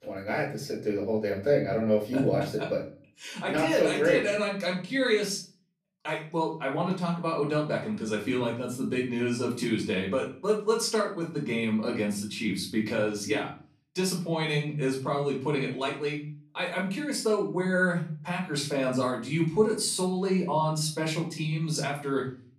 I had to sit through the whole damn thing. I don't know if you watched it, but I did. I did, and I'm I'm curious. I, well, I want to talk about Odell Beckham because I feel like that's the big news of Tuesday. But let, let's start with the game against the Chiefs because, yeah, disappointing is probably putting it lightly. I, I'm curious, though, where Packers fans are. Do you put it solely on special teams after